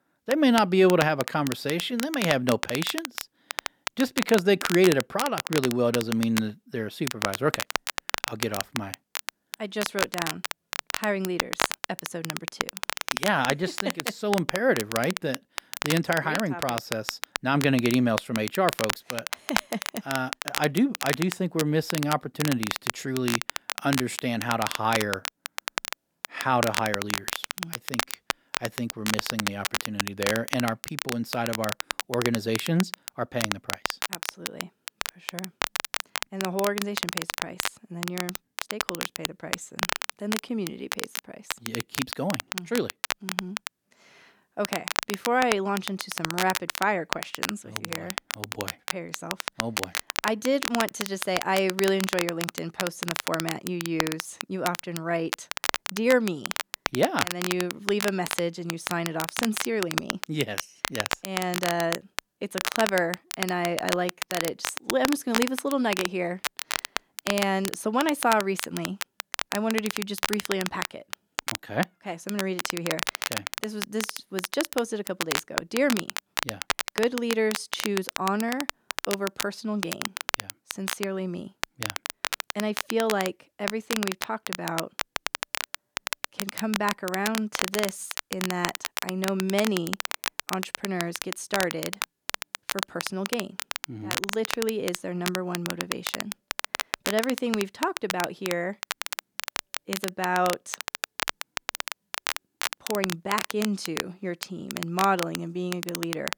they may not be able to have a conversation they may have no patience just because they created a product really well doesn't mean that they're a supervisor okay i'll get off my. i just wrote down hiring leaders episode number two yeah i just think it's so imperative right that. The entire hiring process. Now I'm going to get emails from HR folks, but uh, I do I do think we're missing opportunities to truly understand how to hire, how to hire leaders. Mm-hmm. I think I think we're missing the opportunity there, and our people inside of our organizations are paying the price. Absolutely, for sure, and the whole organization pays the price, and then your stakeholders pay the price, and then the community pays the price. Yeah, it keeps going, mm-hmm. truly. Mm-hmm okay before i launch into some rapid fire questions with oh you here oh boy prepare yourself oh boy i did want to just say i really enjoy your linkedin post in the format you use you often write dear me yeah and then you leave a message and you sign it off sincerely me yes yes and uh, it's a clever and I, I like that it just i'm just going to leave this little nugget here and so one i saw recently i wondered if you'd just briefly unpack it Okay. Okay, so I'm going to read it to you here. Okay. This was this was just posted a couple days ago. Dear me. Yeah. Good leaders choose honor over personal gain. Yeah. Sincerely me. Yeah. And I feel like everything we've talked about can come back around to this in that I know many entrepreneurs get started for personal gain. Mm-hmm. That literally is their number 1 motivation. But everything we've talked about here is about pouring back into your team and modeling and being a good leader